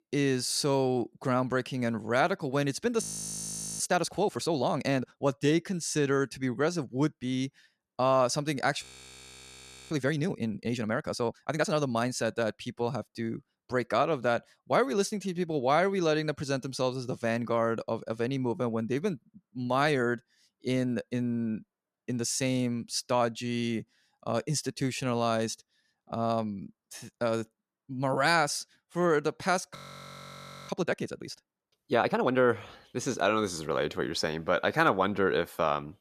is so groundbreaking and radical when it's been the status quo for so long and what they consider to be aggressive would be uh, something actually very new in asian america. so i think that's another mindset that people have to break out of that. why are we listening to people? why are we letting them present themselves as the vanguard of, of any movement when they've been mired in, in, in the same stodgy uh, institutionalized um, th- uh, morass for the past couple of decades at least yeah i kind of wonder this is i don't know if this is related to what you're saying but i kind of wonder if um